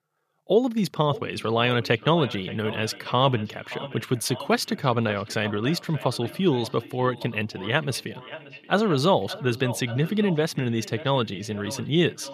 All of these pathways rely on a technology known as carbon capture, which would sequester carbon dioxide released from fossil fuels before it can enter the atmosphere. As a result, there's been significant investment in these technologies in recent years.